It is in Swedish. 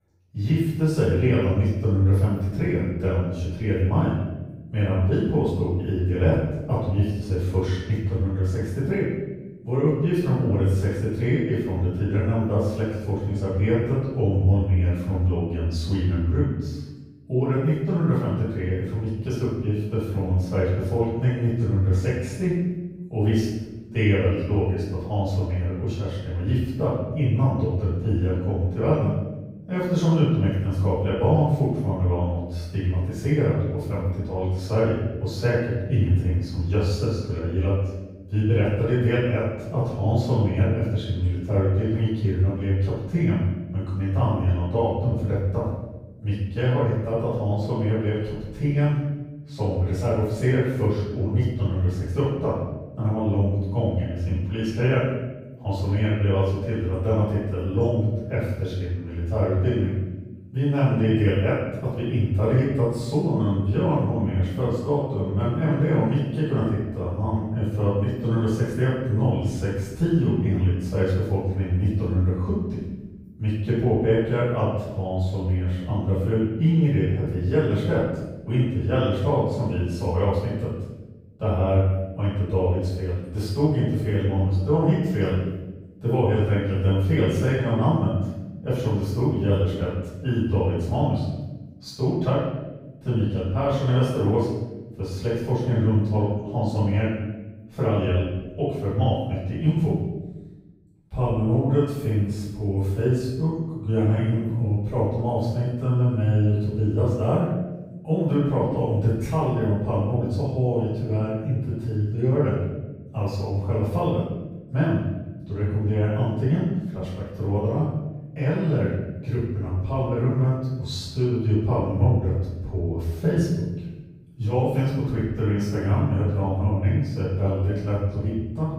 gifte sig redan 1953 den 23 maj medan vi påstod i del 1 att de gifte sig först 1963. Våra uppgifter om året 63 är från det tidigare nämnda släktforskningsarbetet om Holmer från bloggen Sweden Roots. Året 1953 är från Mickes uppgifter från Sveriges befolkning 1960. Och visst, det är väldigt logiskt att Hans Holmer och Kerstin var gifta innan dottern Pia kom till världen. Eftersom utomäktenskapliga barn fortfarande var något stigmatiserat på 50-talet i Sverige och säkert ingenting som Jösse skulle ha gillat. Vi berättade i del 1 att Hans Holmer efter sin militärutbildning i Kiruna blev kapten men kunde inte ange något datum för detta. Micke har hittat att Hans Holmer blev kapten som reservofficer först år 1968, när han var långt gången i sin poliskarriär. Hans Holmer blev alltså tilldelad denna titel långt efter sin militärutbildning. Vi nämnde i del 1 att vi inte hade hittat sonen Björn Holmers födelsedatum, men även det har Micke kunnat hitta. Han är född 1961-06-10 enligt Sveriges befolkning 1970. Mycket påpekar att Hans Holmers andra fru Ingrid hette Gellerstedt och inte Gellerstad som vi sa i avsnittet. Det här var inte Davids fel. Det stod inte fel i manus. Det var mitt fel. Det var helt enkelt en felsägning av namnet eftersom det stod Gellerstedt i Davids manus. Stort tack till Mikael Persson i Västerås för släktforskningen runt Hans Holmer, för all hjälp och för matnyttig info. Palmemordet finns på Facebook. Gå gärna in och prata om avsnitten med mig och Tobias där. Om du vill prata om detaljer om Palmemordet så har vi tyvärr inte tid att göra det. Alltså om själva fallet. Men då rekommenderar jag antingen Flashback-trådarna eller grupperna Palmerummet och Studio Palmemordet på Facebook. Jag finns på Twitter och Instagram. Jag heter Dan Hörning så jag är väldigt lätt att hitta.